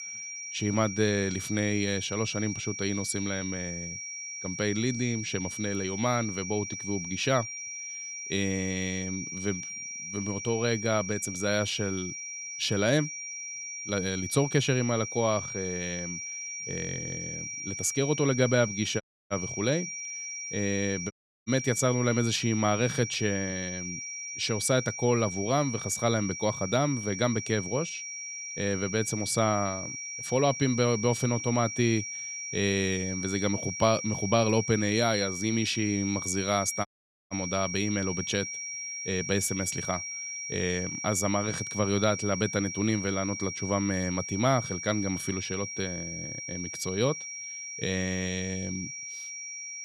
שאם עד לפני שלוש שנים פשוט היינו עושים להם קמפיין לידים שמפנה ליומן ובואו תקבעו פגישה, ומאותו רגע בעצם זה היה של, שלהם, ל- ליצור קשר עם הלקוח, לתזכר אותו לגבי הפגישה וכולי. באמת יצרנו להם איזושהי מערכת ש... שעושה את הכל עבורם וחסכה להם בכוח אדם וגם בכאב ראש ובעצם עושה פולו-אפים באופן אוטומטי וזה גם מחובר, מחובר ל-open AI אז אם מישהי מחזירה סתם הודעה באימייל או בצ'אט, ב-SMS, סליחה אז המערכת כבר יודעת לאבד את הנתונים ולענות לתשובה מתאימה, חלקן גם אפילו שאלות מקצועיות